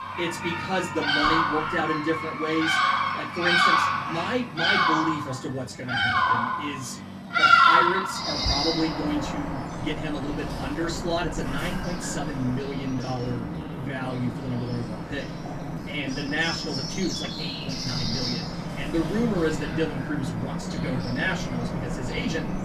it's because the money worked out in different ways like for instance my my belief as to what's going to happen is the pirates are probably going to get him a little bit underslot it's a 9.7 million dollar value for the number one overall pick and the nationals at two it's like 8.9 million and the rumor is that dylan cruz wants to go to the nationals because his agent